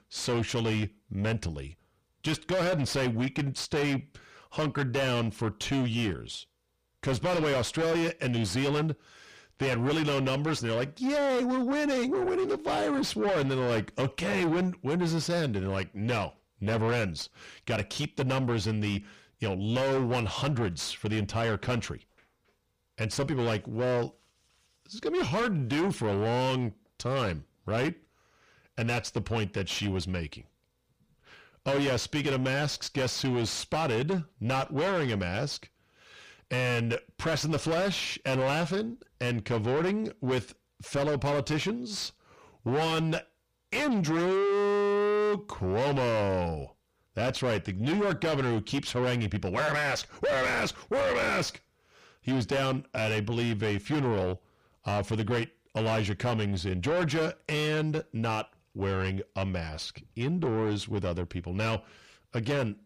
socially mentally just go ahead and say we can stay hunkered down for 2 years cuz by the way australia and new zealand they had really low numbers and they're like yay we're winning we're winning the virus war and then they're like okay when when does this end and they're like no never ends got to keep the numbers in the you know low hundreds for the entire country and some people are like well this is going to be hard to do for a long time, right? And that's the point that she was making. Oh, yeah. Speaking of masks, guess who was spotted not wearing a mask and pressing the flesh and laughing and cavorting with fellow politicians? One Andrew Cuomo. That's right. The New York governor who keeps haranguing people wear a mask, wear a mask, wear a mask. He was down at, I believe, a funeral. Uh, for the great Elijah Cummings in Georgia and not wearing a mask indoors with other people. Now, again,